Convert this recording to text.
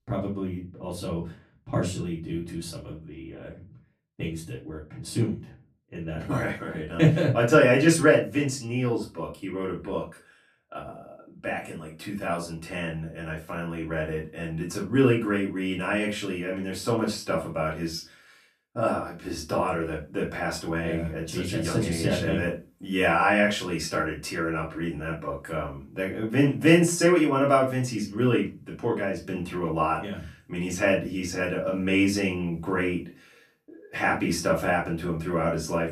probably also partially due to some of the uh, things that were consumed in that right, bar. Right, uh. i'll tell you i just read vince neal's book he wrote a book uh, back in like 2010, and I finally read it, and it's a really great read. And I actually, I mean, there's so much stuff about his uh, his daughter that, that passed away yeah. at Jeez, such, a such a young age. Sad that, thing. that yeah, I actually started tearing up reading that book. Um, that, Vince, Vince, say what you want about Vince, he's really the poor guy's been through a lot. Yeah, I mean, he's had he's had amazing, great. Happy stuff happened to him throughout his